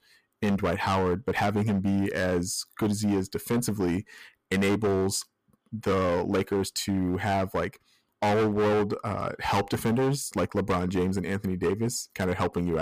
in Dwight Howard, but having him be as good as he is defensively enables the Lakers to have like all world uh, help defenders like LeBron James and Anthony Davis kind of helping you